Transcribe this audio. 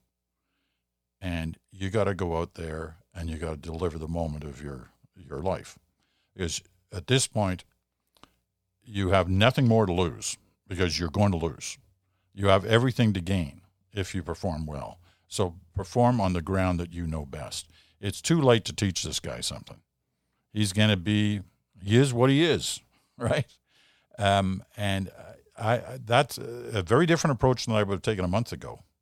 And you got to go out there and you got to deliver the moment of your, your life. Because at this point, you have nothing more to lose because you're going to lose. You have everything to gain if you perform well. So perform on the ground that you know best. It's too late to teach this guy something. He's going to be, he is what he is. Right. Um, and I, I, that's a, a very different approach than I would have taken a month ago